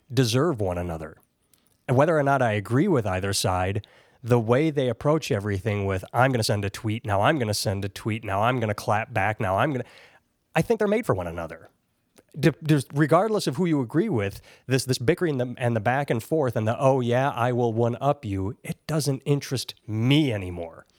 deserve one another. And whether or not I agree with either side, the way they approach everything with, I'm going to send a tweet, now I'm going to send a tweet, now I'm going to clap back, now I'm going to. I think they're made for one another. D- just regardless of who you agree with, this, this bickering and the, and the back and forth and the, oh yeah, I will one up you, it doesn't interest me anymore.